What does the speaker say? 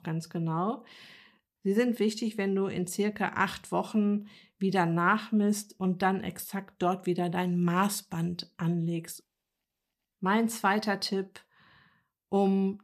ganz genau. Sie sind wichtig, wenn du in circa acht Wochen wieder nachmisst und dann exakt dort wieder dein Maßband anlegst. Mein zweiter Tipp, um